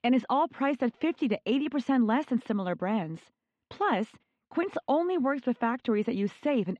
And is all priced at fifty to eighty percent less than similar brands. Plus, Quince only works with factories that use safe and